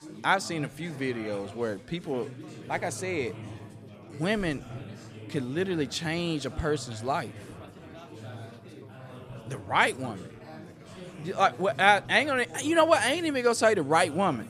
I've seen a few videos where people, like I said, women could literally change a person's life, the right woman you know what i ain't even gonna say the right